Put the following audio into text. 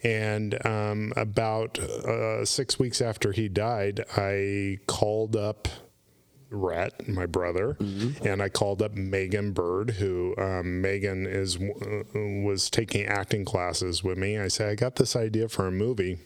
And um, about uh, six weeks after he died, I called up Rhett, my brother, mm-hmm. and I called up Megan Bird, who um, Megan is was taking acting classes with me. I said, I got this idea for a movie.